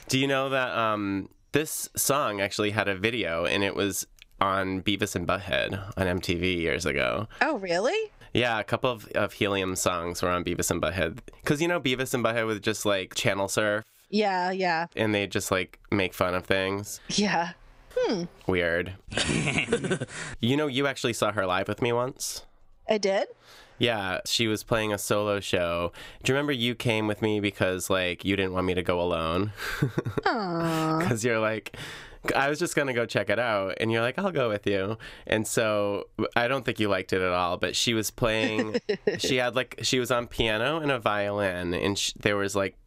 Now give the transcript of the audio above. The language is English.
Do you know that um this song actually had a video and it was on Beavis and Butthead on MTV years ago. Oh really? Yeah, a couple of, of Helium songs were on Beavis and Butthead. Cause you know Beavis and Butthead was just like channel surf. Yeah, yeah. And they just like make fun of things. Yeah weird you know you actually saw her live with me once i did yeah she was playing a solo show do you remember you came with me because like you didn't want me to go alone because you're like i was just going to go check it out and you're like i'll go with you and so i don't think you liked it at all but she was playing she had like she was on piano and a violin and sh- there was like